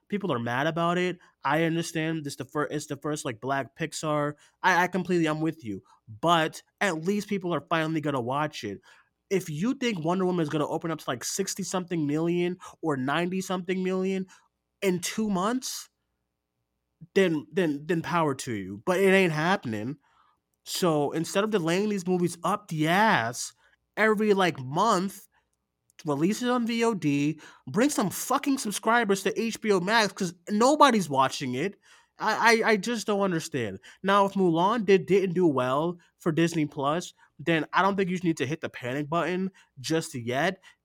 people are mad about it. I understand this is the first, It's the first like black Pixar. I, I completely, I'm with you. But at least people are finally gonna watch it. If you think Wonder Woman is gonna open up to like sixty something million or ninety something million in two months, then then then power to you. But it ain't happening. So instead of delaying these movies up the ass every like month, release it on VOD, bring some fucking subscribers to HBO Max, because nobody's watching it. I, I, I just don't understand. Now, if Mulan did, didn't do well for Disney Plus, then I don't think you need to hit the panic button just yet